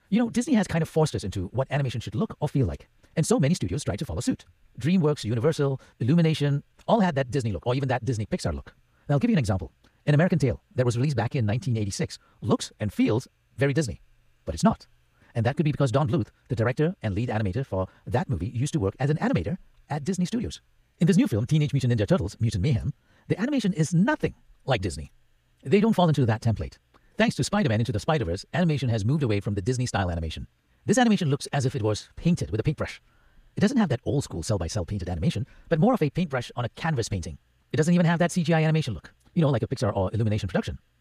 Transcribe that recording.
You know, Disney has kind of forced us into what animation should look or feel like. And so many studios tried to follow suit. DreamWorks, Universal, Illumination, all had that Disney look, or even that Disney Pixar look. Now, I'll give you an example. An American Tale that was released back in 1986 looks and feels very Disney, but it's not. And that could be because Don Bluth, the director and lead animator for that movie, used to work as an animator at Disney Studios. In this new film, Teenage Mutant Ninja Turtles Mutant Mayhem, the animation is nothing like Disney. They don't fall into that template. Thanks to Spider Man Into the Spider Verse, animation has moved away from the Disney style animation. This animation looks as if it was painted with a paintbrush. It doesn't have that old school cell by cell painted animation, but more of a paintbrush on a canvas painting. It doesn't even have that CGI animation look, you know, like a Pixar or Illumination production.